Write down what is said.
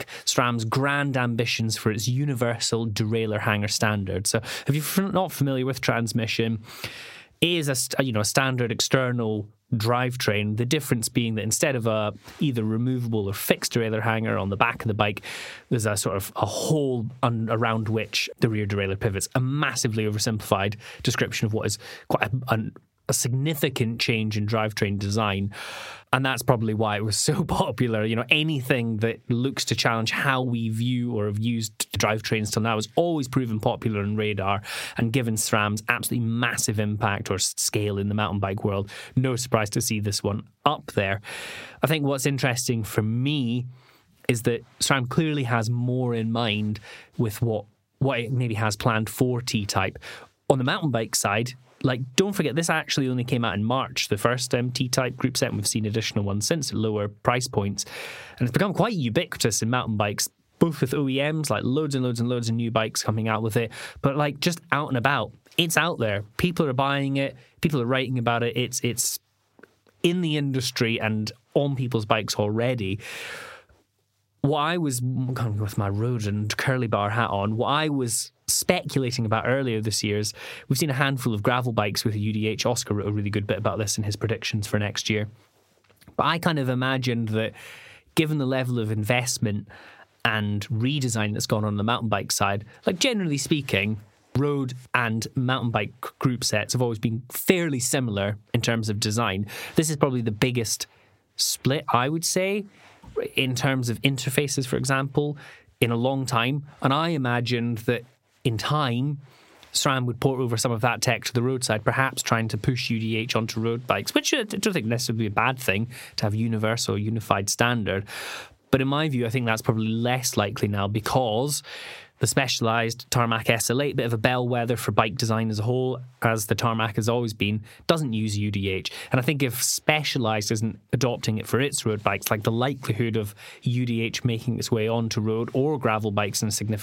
SRAM's grand ambitions for its universal derailleur hanger standard. So, if you're not familiar with transmission, it is a you know a standard external drivetrain. The difference being that instead of a either removable or fixed derailleur hanger on the back of the bike, there's a sort of a hole un- around which the rear derailleur pivots. A massively oversimplified description of what is quite a an, a significant change in drivetrain design. And that's probably why it was so popular. You know, anything that looks to challenge how we view or have used drivetrains till now has always proven popular in radar. And given SRAM's absolutely massive impact or scale in the mountain bike world, no surprise to see this one up there. I think what's interesting for me is that SRAM clearly has more in mind with what what it maybe has planned for T-Type. On the mountain bike side, like don't forget this actually only came out in march the first mt type group set and we've seen additional ones since at lower price points and it's become quite ubiquitous in mountain bikes both with oems like loads and loads and loads of new bikes coming out with it but like just out and about it's out there people are buying it people are writing about it it's it's in the industry and on people's bikes already what i was with my rodent curly bar hat on what i was speculating about earlier this year is we've seen a handful of gravel bikes with a UDH Oscar wrote a really good bit about this in his predictions for next year. But I kind of imagined that given the level of investment and redesign that's gone on the mountain bike side like generally speaking, road and mountain bike group sets have always been fairly similar in terms of design. This is probably the biggest split I would say in terms of interfaces for example, in a long time and I imagined that in time, SRAM would port over some of that tech to the roadside, perhaps trying to push UDH onto road bikes, which I don't think necessarily would be a bad thing to have universal, unified standard. But in my view, I think that's probably less likely now because the specialised Tarmac SLA, a bit of a bellwether for bike design as a whole... As the tarmac has always been, doesn't use UDH. And I think if Specialized isn't adopting it for its road bikes, like the likelihood of UDH making its way onto road or gravel bikes in a